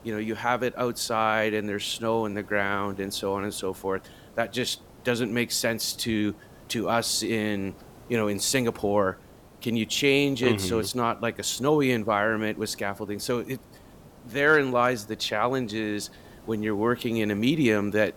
you know you have it outside and there's snow in the ground and so on and so forth that just doesn't make sense to to us in you know in singapore can you change it mm-hmm. so it's not like a snowy environment with scaffolding so it therein lies the challenges when you're working in a medium that